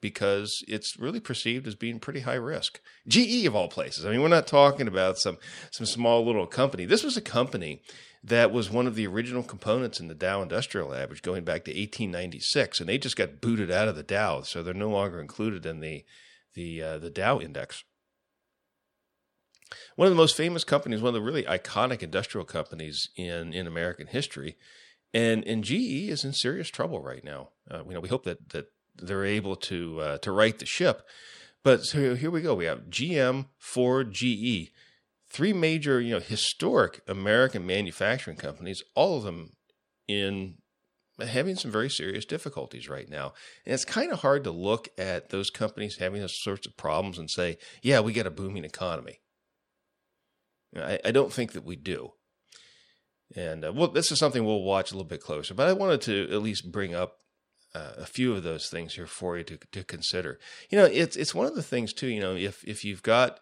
because it's really perceived as being pretty high risk. GE of all places—I mean, we're not talking about some some small little company. This was a company that was one of the original components in the Dow Industrial Average going back to 1896, and they just got booted out of the Dow, so they're no longer included in the the uh, the Dow index. One of the most famous companies, one of the really iconic industrial companies in in American history, and and GE is in serious trouble right now. You uh, know, we hope that that they're able to uh, to right the ship. But so here we go. We have GM, Ford, GE, three major you know historic American manufacturing companies. All of them in. Having some very serious difficulties right now, and it's kind of hard to look at those companies having those sorts of problems and say, "Yeah, we got a booming economy." You know, I, I don't think that we do. And uh, well, this is something we'll watch a little bit closer. But I wanted to at least bring up uh, a few of those things here for you to, to consider. You know, it's it's one of the things too. You know, if if you've got